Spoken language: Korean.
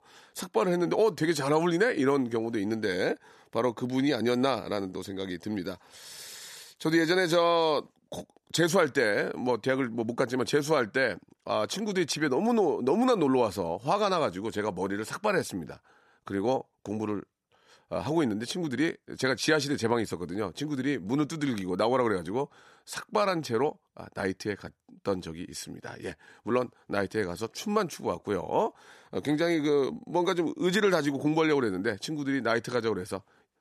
삭발을 했는데, 어, 되게 잘 어울리네? 이런 경우도 있는데, 바로 그분이 아니었나라는 또 생각이 듭니다. 저도 예전에 저, 제수할 때, 뭐, 대학을 뭐못 갔지만, 제수할 때, 아, 친구들이 집에 너무너무, 너무나 놀러와서 화가 나가지고 제가 머리를 삭발했습니다. 그리고, 공부를 하고 있는데 친구들이 제가 지하실에 제방이 있었거든요. 친구들이 문을 두들기고 나오라고 그래가지고 삭발한 채로 나이트에 갔던 적이 있습니다. 예, 물론 나이트에 가서 춤만 추고 왔고요. 굉장히 그 뭔가 좀 의지를 가지고 공부하려고 했는데 친구들이 나이트 가자고 해서